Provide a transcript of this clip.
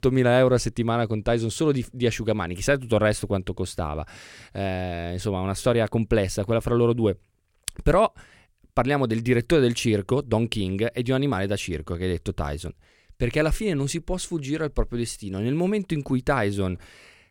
8.000 euro a settimana con Tyson solo di, di asciugamani, chissà tutto il resto quanto costava. Eh, insomma, una storia complessa, quella fra loro due. Però parliamo del direttore del circo, Don King e di un animale da circo che è detto Tyson, perché alla fine non si può sfuggire al proprio destino. Nel momento in cui Tyson